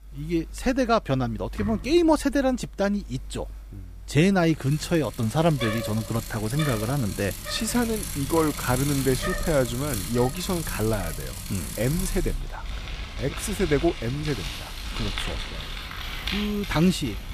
이게 세대가 변합니다. 어떻게 보면 게이머 세대라는 집단이 있죠. 음. 제 나이 근처의 어떤 사람들이 저는 그렇다고 생각을 하는데 시사는 이걸 가르는 데 실패하지만 여기서는 갈라야 돼요. 음. M 세대입니다. X 세대고 M 세대입니다. 그렇죠. 네. 그, 당시,